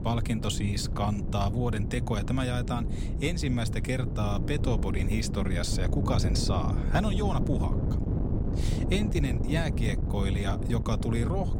Palkinto siis kantaa vuoden teko ja tämä jaetaan ensimmäistä kertaa Petopodin historiassa ja kuka sen saa? Hän on Joona Puhakka. Entinen jääkiekkoilija, joka tuli